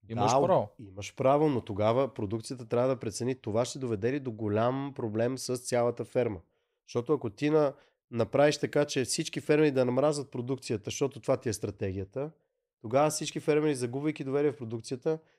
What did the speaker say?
Имаш да, право. Имаш право, но тогава продукцията трябва да прецени това ще доведе до голям проблем с цялата ферма. Защото ако ти на, направиш така, че всички фермери да намразват продукцията, защото това ти е стратегията, тогава всички фермери, загубвайки доверие в продукцията,